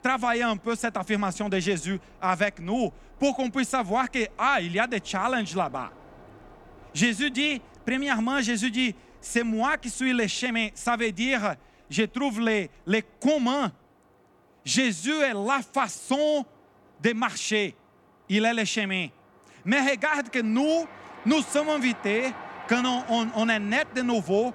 travailler un peu cette affirmation de Jésus avec nous pour qu'on puisse savoir que ah, il y a des challenges là-bas. Jésus dit, premièrement, Jésus dit, c'est moi qui suis le chemin. Ça veut dire, je trouve le commun. Jésus est la façon de marcher. Il est le chemin. Mais regarde que nous, nous sommes invités quand on, on, on est net de nouveau